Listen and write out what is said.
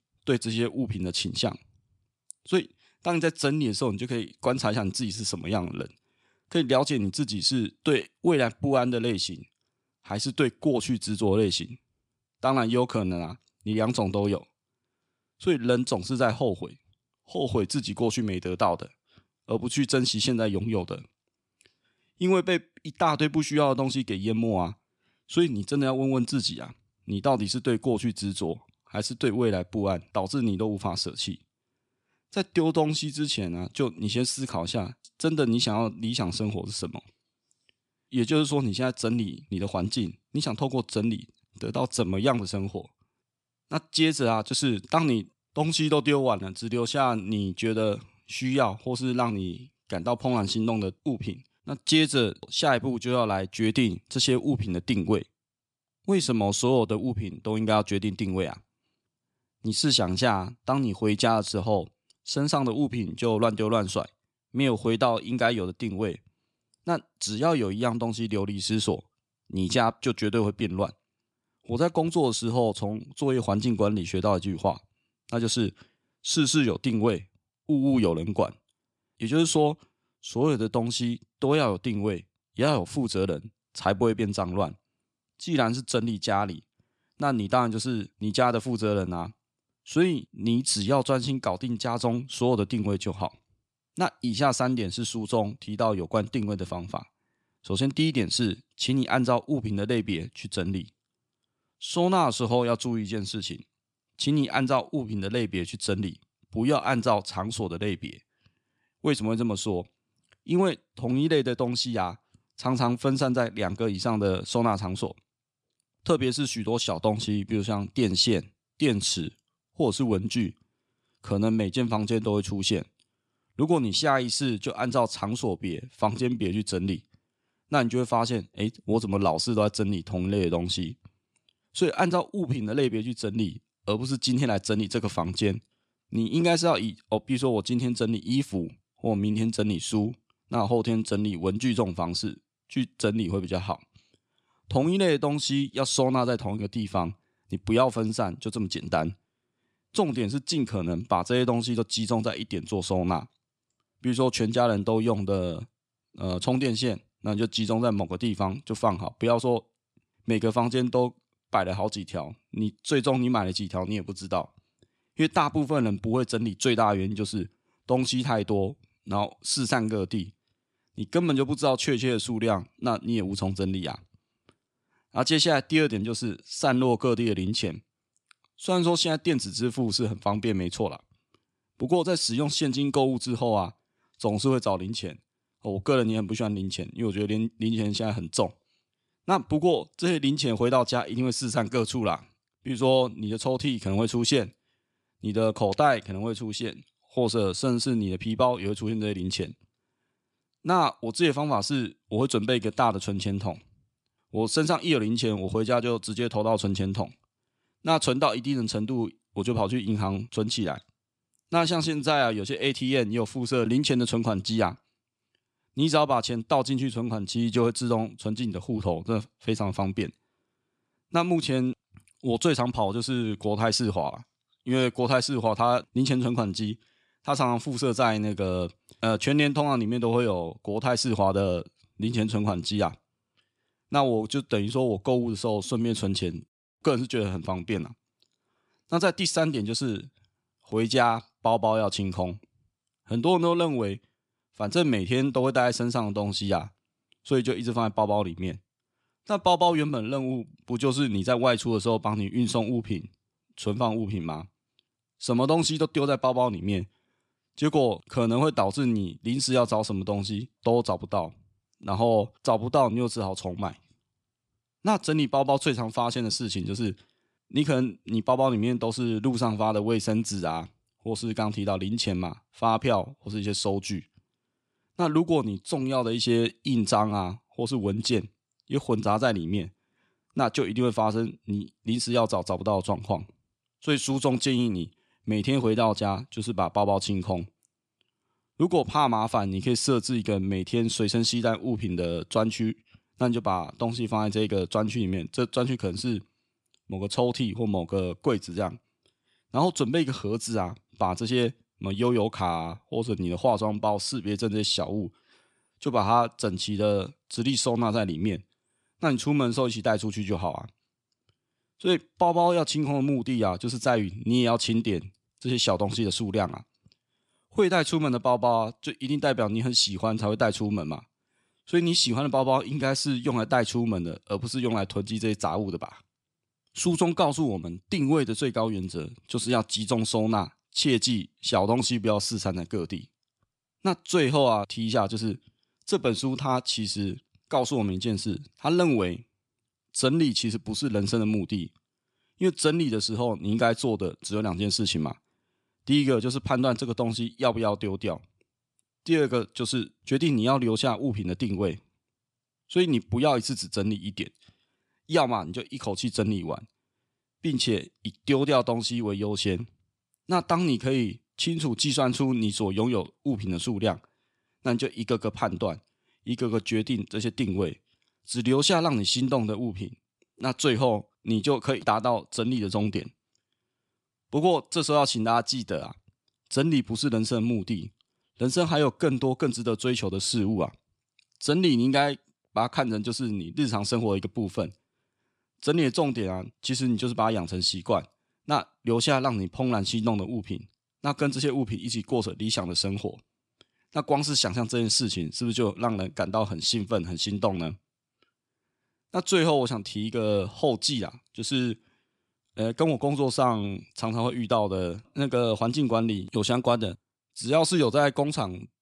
对这些物品的倾向。所以，当你在整理的时候，你就可以观察一下你自己是什么样的人，可以了解你自己是对未来不安的类型，还是对过去执着的类型。当然有可能啊，你两种都有。所以，人总是在后悔，后悔自己过去没得到的，而不去珍惜现在拥有的。因为被一大堆不需要的东西给淹没啊，所以你真的要问问自己啊，你到底是对过去执着，还是对未来不安，导致你都无法舍弃？在丢东西之前呢、啊，就你先思考一下，真的你想要理想生活是什么？也就是说，你现在整理你的环境，你想透过整理得到怎么样的生活？那接着啊，就是当你东西都丢完了，只留下你觉得需要或是让你感到怦然心动的物品。那接着下一步就要来决定这些物品的定位。为什么所有的物品都应该要决定定位啊？你试想一下，当你回家的时候，身上的物品就乱丢乱甩，没有回到应该有的定位。那只要有一样东西流离失所，你家就绝对会变乱。我在工作的时候，从作业环境管理学到一句话，那就是“事事有定位，物物有人管”，也就是说。所有的东西都要有定位，也要有负责人，才不会变脏乱。既然是整理家里，那你当然就是你家的负责人啊。所以你只要专心搞定家中所有的定位就好。那以下三点是书中提到有关定位的方法。首先，第一点是，请你按照物品的类别去整理。收纳的时候要注意一件事情，请你按照物品的类别去整理，不要按照场所的类别。为什么会这么说？因为同一类的东西啊，常常分散在两个以上的收纳场所，特别是许多小东西，比如像电线、电池或者是文具，可能每间房间都会出现。如果你下一次就按照场所别、房间别去整理，那你就会发现，哎，我怎么老是都在整理同一类的东西？所以，按照物品的类别去整理，而不是今天来整理这个房间，你应该是要以哦，比如说我今天整理衣服，或明天整理书。那后天整理文具这种方式去整理会比较好。同一类的东西要收纳在同一个地方，你不要分散，就这么简单。重点是尽可能把这些东西都集中在一点做收纳。比如说全家人都用的呃充电线，那你就集中在某个地方就放好，不要说每个房间都摆了好几条。你最终你买了几条你也不知道，因为大部分人不会整理，最大原因就是东西太多，然后四散各地。你根本就不知道确切的数量，那你也无从整理啊。然后接下来第二点就是散落各地的零钱。虽然说现在电子支付是很方便，没错了。不过在使用现金购物之后啊，总是会找零钱。我个人也很不喜欢零钱，因为我觉得零零钱现在很重。那不过这些零钱回到家一定会四散各处啦。比如说你的抽屉可能会出现，你的口袋可能会出现，或者甚至你的皮包也会出现这些零钱。那我自己的方法是，我会准备一个大的存钱桶，我身上一有零钱，我回家就直接投到存钱桶，那存到一定的程度，我就跑去银行存起来。那像现在啊，有些 ATM 也有附设零钱的存款机啊，你只要把钱倒进去，存款机就会自动存进你的户头，这非常方便。那目前我最常跑就是国泰世华、啊，因为国泰世华它零钱存款机。它常常附射在那个呃，全年通常里面都会有国泰世华的零钱存款机啊。那我就等于说我购物的时候顺便存钱，个人是觉得很方便啊。那在第三点就是回家包包要清空。很多人都认为，反正每天都会带在身上的东西啊，所以就一直放在包包里面。那包包原本任务不就是你在外出的时候帮你运送物品、存放物品吗？什么东西都丢在包包里面。结果可能会导致你临时要找什么东西都找不到，然后找不到你又只好重买。那整理包包最常发现的事情就是，你可能你包包里面都是路上发的卫生纸啊，或是刚,刚提到零钱嘛、发票或是一些收据。那如果你重要的一些印章啊或是文件也混杂在里面，那就一定会发生你临时要找找不到的状况。所以书中建议你。每天回到家就是把包包清空。如果怕麻烦，你可以设置一个每天随身携带物品的专区，那你就把东西放在这个专区里面。这专区可能是某个抽屉或某个柜子这样，然后准备一个盒子啊，把这些什么悠游卡啊，或者你的化妆包、识别证这些小物，就把它整齐的直立收纳在里面。那你出门的时候一起带出去就好啊。所以，包包要清空的目的啊，就是在于你也要清点这些小东西的数量啊。会带出门的包包、啊，就一定代表你很喜欢才会带出门嘛。所以，你喜欢的包包应该是用来带出门的，而不是用来囤积这些杂物的吧？书中告诉我们，定位的最高原则就是要集中收纳，切记小东西不要四散在各地。那最后啊，提一下，就是这本书它其实告诉我们一件事，他认为。整理其实不是人生的目的，因为整理的时候，你应该做的只有两件事情嘛。第一个就是判断这个东西要不要丢掉，第二个就是决定你要留下物品的定位。所以你不要一次只整理一点，要么你就一口气整理完，并且以丢掉东西为优先。那当你可以清楚计算出你所拥有物品的数量，那你就一个个判断，一个个决定这些定位。只留下让你心动的物品，那最后你就可以达到整理的终点。不过这时候要请大家记得啊，整理不是人生的目的，人生还有更多更值得追求的事物啊。整理你应该把它看成就是你日常生活的一个部分。整理的重点啊，其实你就是把它养成习惯。那留下让你怦然心动的物品，那跟这些物品一起过着理想的生活，那光是想象这件事情，是不是就让人感到很兴奋、很心动呢？那最后我想提一个后记啊，就是，呃，跟我工作上常常会遇到的那个环境管理有相关的，只要是有在工厂